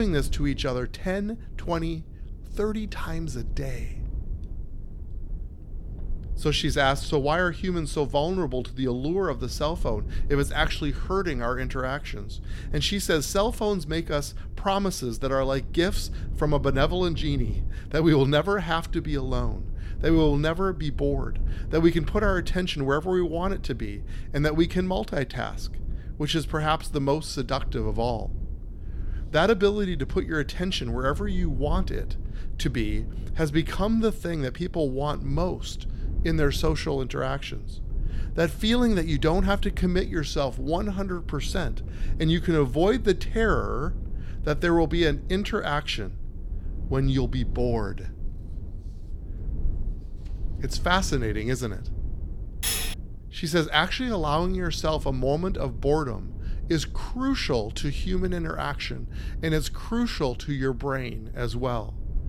this to each other 10, 20, 30 times a day. So she's asked, so why are humans so vulnerable to the allure of the cell phone if it's actually hurting our interactions? And she says, cell phones make us promises that are like gifts from a benevolent genie that we will never have to be alone, that we will never be bored, that we can put our attention wherever we want it to be, and that we can multitask, which is perhaps the most seductive of all. That ability to put your attention wherever you want it to be has become the thing that people want most. In their social interactions. That feeling that you don't have to commit yourself 100% and you can avoid the terror that there will be an interaction when you'll be bored. It's fascinating, isn't it? She says actually allowing yourself a moment of boredom is crucial to human interaction and it's crucial to your brain as well.